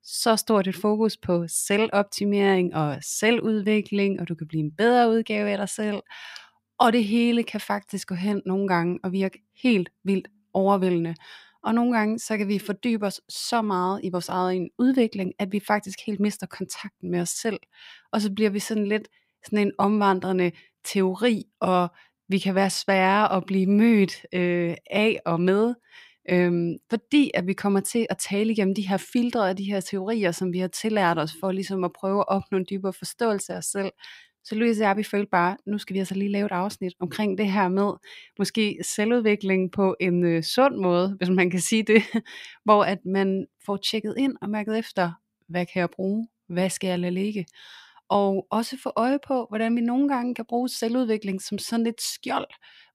så stort et fokus på selvoptimering og selvudvikling, og du kan blive en bedre udgave af dig selv. Og det hele kan faktisk gå hen nogle gange og virke helt vildt overvældende. Og nogle gange, så kan vi fordybe os så meget i vores egen udvikling, at vi faktisk helt mister kontakten med os selv. Og så bliver vi sådan lidt sådan en omvandrende teori, og vi kan være svære at blive mødt øh, af og med, øh, fordi at vi kommer til at tale igennem de her filtre og de her teorier, som vi har tillært os for ligesom at prøve at opnå en dybere forståelse af os selv. Så Louise og jeg, er, at vi følte bare, at nu skal vi altså lige lave et afsnit omkring det her med måske selvudvikling på en ø, sund måde, hvis man kan sige det. Hvor at man får tjekket ind og mærket efter, hvad kan jeg bruge? Hvad skal jeg lade ligge? Og også få øje på, hvordan vi nogle gange kan bruge selvudvikling som sådan et skjold,